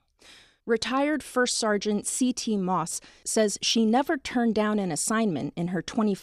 Retired First Sergeant CT Moss says she never turned down an assignment in her